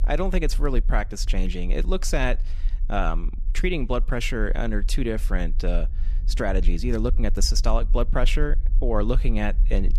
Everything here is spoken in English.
I don't think it's really practice changing. It looks at um, treating blood pressure under two different uh, strategies: either looking at the systolic blood pressure or looking at an